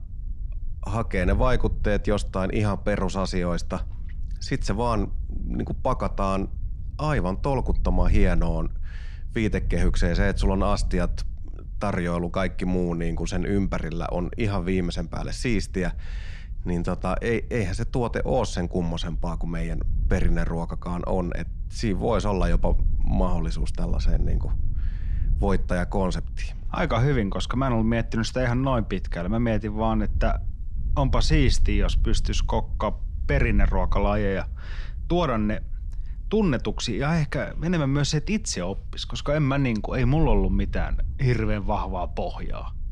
hakee ne vaikutteet jostain ihan perusasioista. Sitten se vaan niin kuin pakataan aivan tolkuttamaan hienoon viitekehykseen. Se, että sulla on astiat tarjoilu, kaikki muu niin kuin sen ympärillä on ihan viimeisen päälle siistiä, niin tota, ei, eihän se tuote ole sen kummosempaa kuin meidän perinneruokakaan on. että siinä voisi olla jopa mahdollisuus tällaiseen niin voittajakonseptiin. Aika hyvin, koska mä en ollut miettinyt sitä ihan noin pitkälle. Mä mietin vaan, että onpa siisti, jos pystyisi kokkaa perinneruokalajeja, tuoda ne tunnetuksi ja ehkä enemmän myös se, että itse oppisi, koska en mä niin kuin, ei mulla ollut mitään hirveän vahvaa pohjaa.